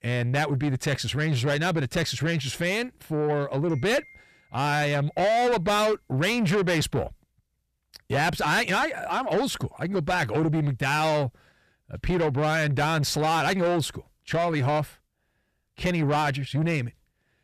And that would be the Texas Rangers right now. I've been a Texas Rangers fan for a little bit. I am all about Ranger baseball. Yeah, I, I, I'm old school. I can go back. Oda B. McDowell, Pete O'Brien, Don Slott. I can go old school. Charlie Huff, Kenny Rogers, you name it.